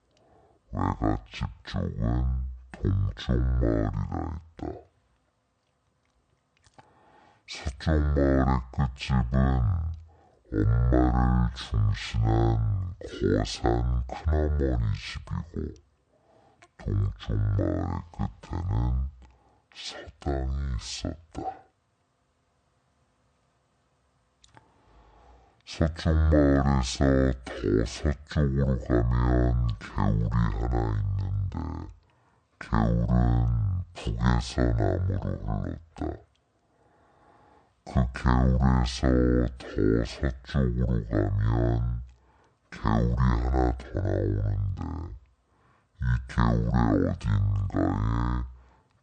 외갓집 쪽은 동쪽 마을이라 했다. 서쪽 마을의 끝집은 엄마를 중신한 거산 큰어머니 집이고 동쪽 마을의 끝에는 서당이 있었다. 서쪽 마을에서 더 서쪽으로 가면 개울이 하나 있는데 개울은 북에서 남으로 흘렀다. 그 개울에서 더 서쪽으로 가면 개울이 하나 더 나오는데 이 개울의 어딘가에